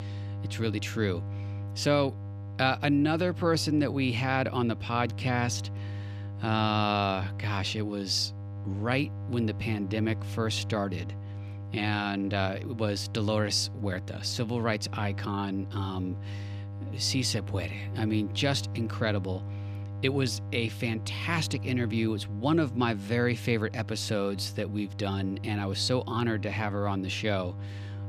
it's really true. So uh, another person that we had on the podcast, uh, gosh, it was. Right when the pandemic first started. And uh, it was Dolores Huerta, civil rights icon. Si se puede. I mean, just incredible. It was a fantastic interview. It's one of my very favorite episodes that we've done. And I was so honored to have her on the show.